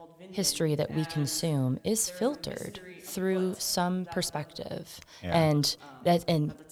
history that we consume is filtered through some perspective. Yeah. And that and